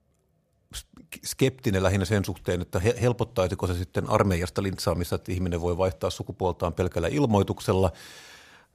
skeptinen lähinnä sen suhteen, että helpottaisiko se sitten armeijasta lintsaamista, että ihminen voi vaihtaa sukupuoltaan pelkällä ilmoituksella,